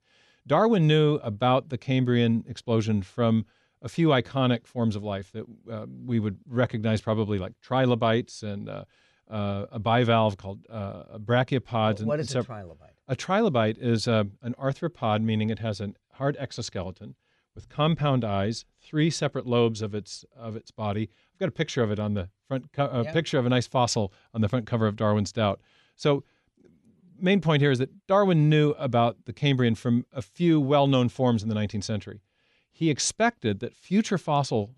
Darwin knew about the Cambrian explosion from a few iconic forms of life that uh, we would recognize probably like trilobites and uh, uh, a bivalve called uh, a brachiopods. But what is and so a trilobite? A trilobite is uh, an arthropod, meaning it has a hard exoskeleton. With compound eyes, three separate lobes of its, of its body. I've got a picture of it on the front, co- a yep. picture of a nice fossil on the front cover of Darwin's Doubt. So, main point here is that Darwin knew about the Cambrian from a few well known forms in the 19th century. He expected that future fossil